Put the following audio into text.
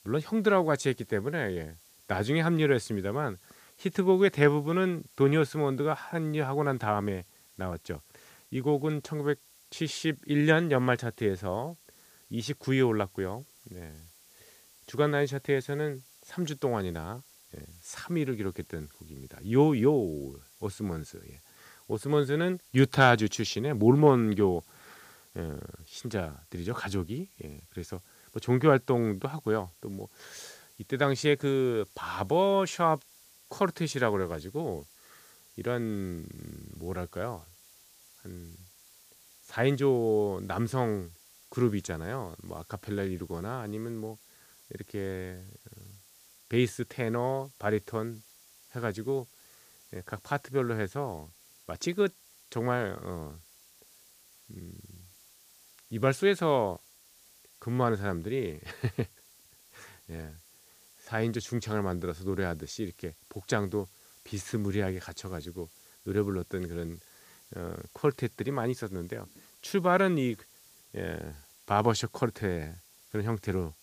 물론 형들하고 같이 했기 때문에 예 나중에 합류를 했습니다만 히트곡의 대부분은 도니 오스몬드가 합류하고 난 다음에 나왔죠. 이 곡은 1971년 연말 차트에서 29위에 올랐고요. 네. 주간 라인 차트에서는 3주 동안이나 3위를 기록했던 곡입니다. 요요 오스먼스. 예. 오스먼스는 유타주 출신의 몰몬교 신자들이죠, 가족이. 예. 그래서 뭐 종교 활동도 하고요. 또뭐 이때 당시에 그 바버샵 컬트시라고 그래가지고. 이런 뭐랄까요? 한 4인조 남성 그룹 이 있잖아요. 뭐 아카펠라를 이르거나 아니면 뭐 이렇게 베이스 테너 바리톤 해 가지고 각 파트별로 해서 마치 그 정말 어. 음. 이발소에서 근무하는 사람들이 예. 사인조 중창을 만들어서 노래하듯이 이렇게 복장도 비스무리하게 갇혀 가지고 노래 불렀던 그런 콜텟들이 어, 많이 있었는데요. 출발은 이 예, 바버셔 쿼테 그런 형태로